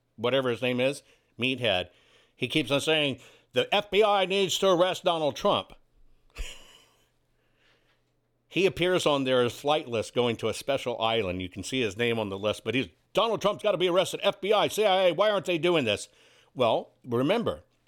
whatever his name is, Meathead. He keeps on saying, the FBI needs to arrest Donald Trump. he appears on their flight list going to a special island. You can see his name on the list, but he's, Donald Trump's got to be arrested. FBI, CIA, why aren't they doing this? Well, remember,